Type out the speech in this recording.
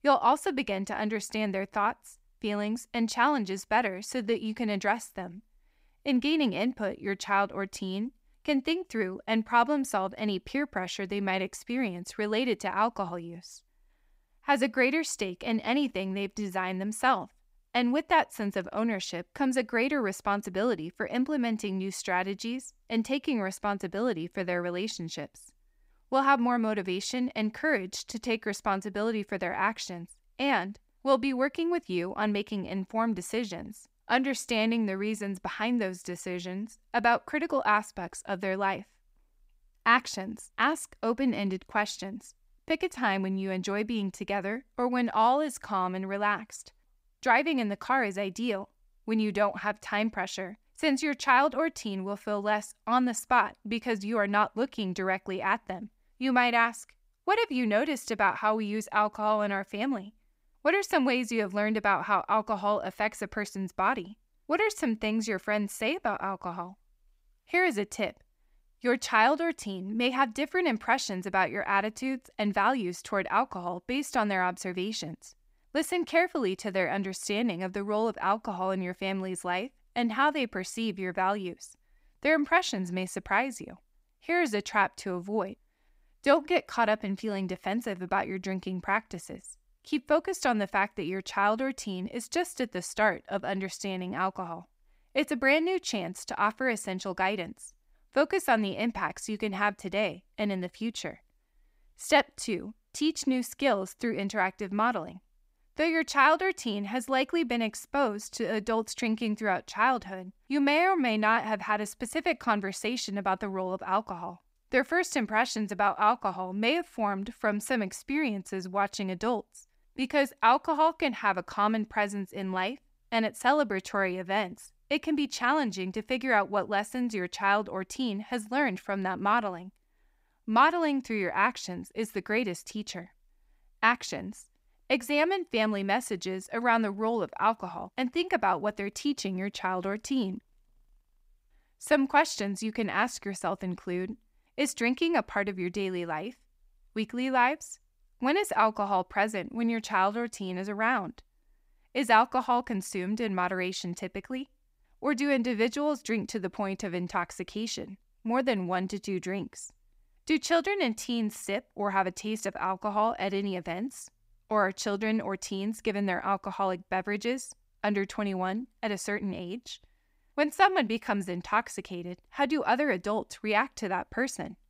You'll also begin to understand their thoughts, feelings, and challenges better so that you can address them. In gaining input, your child or teen, can think through and problem solve any peer pressure they might experience related to alcohol use. Has a greater stake in anything they've designed themselves. And with that sense of ownership comes a greater responsibility for implementing new strategies and taking responsibility for their relationships. Will have more motivation and courage to take responsibility for their actions, and will be working with you on making informed decisions. Understanding the reasons behind those decisions about critical aspects of their life. Actions. Ask open ended questions. Pick a time when you enjoy being together or when all is calm and relaxed. Driving in the car is ideal when you don't have time pressure, since your child or teen will feel less on the spot because you are not looking directly at them. You might ask, What have you noticed about how we use alcohol in our family? What are some ways you have learned about how alcohol affects a person's body? What are some things your friends say about alcohol? Here is a tip Your child or teen may have different impressions about your attitudes and values toward alcohol based on their observations. Listen carefully to their understanding of the role of alcohol in your family's life and how they perceive your values. Their impressions may surprise you. Here is a trap to avoid don't get caught up in feeling defensive about your drinking practices. Keep focused on the fact that your child or teen is just at the start of understanding alcohol. It's a brand new chance to offer essential guidance. Focus on the impacts you can have today and in the future. Step 2 Teach new skills through interactive modeling. Though your child or teen has likely been exposed to adults drinking throughout childhood, you may or may not have had a specific conversation about the role of alcohol. Their first impressions about alcohol may have formed from some experiences watching adults. Because alcohol can have a common presence in life and at celebratory events, it can be challenging to figure out what lessons your child or teen has learned from that modeling. Modeling through your actions is the greatest teacher. Actions. Examine family messages around the role of alcohol and think about what they're teaching your child or teen. Some questions you can ask yourself include Is drinking a part of your daily life? Weekly lives? When is alcohol present when your child or teen is around? Is alcohol consumed in moderation typically? Or do individuals drink to the point of intoxication, more than one to two drinks? Do children and teens sip or have a taste of alcohol at any events? Or are children or teens given their alcoholic beverages, under 21, at a certain age? When someone becomes intoxicated, how do other adults react to that person?